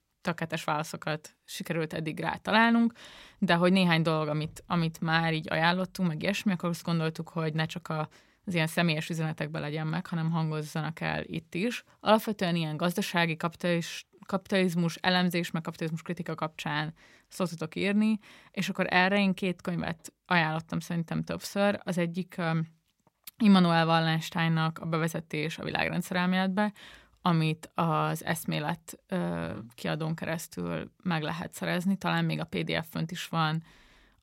takátes válaszokat sikerült eddig rá találnunk, de hogy néhány dolog, amit, amit már így ajánlottunk, meg ilyesmi, akkor azt gondoltuk, hogy ne csak a az ilyen személyes üzenetekben legyen meg, hanem hangozzanak el itt is. Alapvetően ilyen gazdasági, kapitalis, kapitalizmus, elemzés, kapitalizmus kritika kapcsán szoktatok írni, és akkor erre én két könyvet ajánlottam szerintem többször. Az egyik um, Immanuel Wallenstein-nak a bevezetés a világrendszer elméletbe, amit az eszmélet uh, kiadón keresztül meg lehet szerezni, talán még a PDF-fönt is van,